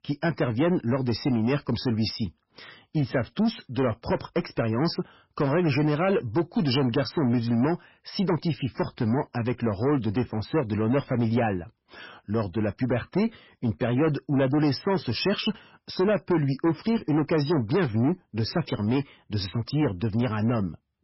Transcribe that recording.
qui interviennent lors des séminaires comme celui-ci. Ils savent tous, de leur propre expérience, qu'en règle générale, beaucoup de jeunes garçons musulmans s'identifient fortement avec leur rôle de défenseur de l'honneur familial. Lors de la puberté, une période où l'adolescent se cherche, cela peut lui offrir une occasion bienvenue de s'affirmer, de se sentir devenir un homme.